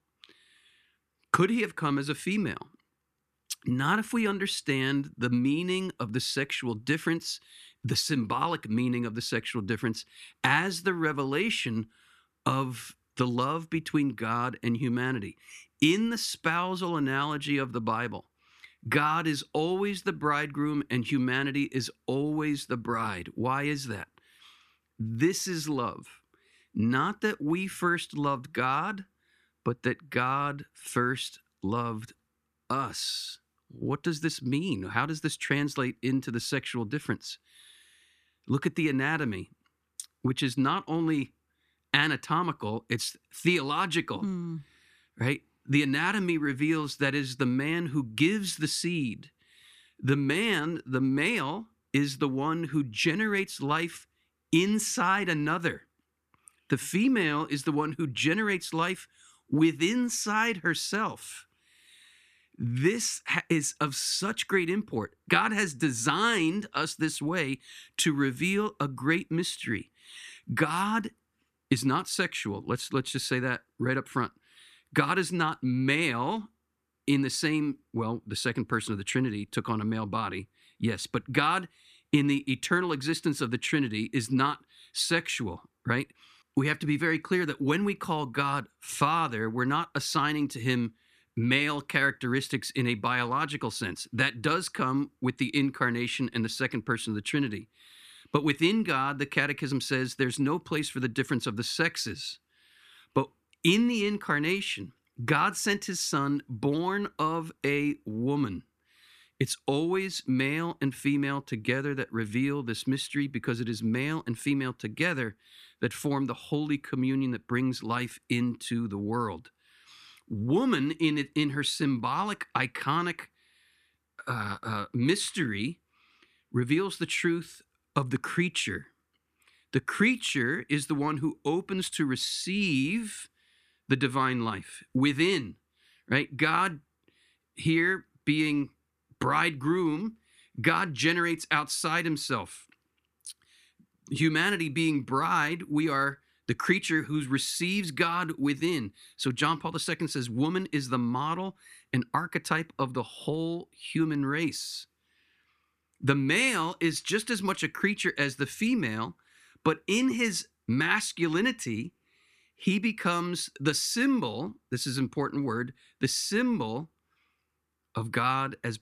Could he have come as a female? Not if we understand the meaning of the sexual difference. The symbolic meaning of the sexual difference as the revelation of the love between God and humanity. In the spousal analogy of the Bible, God is always the bridegroom and humanity is always the bride. Why is that? This is love. Not that we first loved God, but that God first loved us. What does this mean? How does this translate into the sexual difference? Look at the anatomy which is not only anatomical it's theological mm. right the anatomy reveals that is the man who gives the seed the man the male is the one who generates life inside another the female is the one who generates life within inside herself this is of such great import god has designed us this way to reveal a great mystery god is not sexual let's let's just say that right up front god is not male in the same well the second person of the trinity took on a male body yes but god in the eternal existence of the trinity is not sexual right we have to be very clear that when we call god father we're not assigning to him Male characteristics in a biological sense. That does come with the incarnation and the second person of the Trinity. But within God, the Catechism says there's no place for the difference of the sexes. But in the incarnation, God sent his son born of a woman. It's always male and female together that reveal this mystery because it is male and female together that form the holy communion that brings life into the world woman in it, in her symbolic iconic uh, uh, mystery reveals the truth of the creature. The creature is the one who opens to receive the divine life within right God here being bridegroom, God generates outside himself. Humanity being bride we are, the creature who receives God within. So, John Paul II says, woman is the model and archetype of the whole human race. The male is just as much a creature as the female, but in his masculinity, he becomes the symbol, this is an important word, the symbol of God as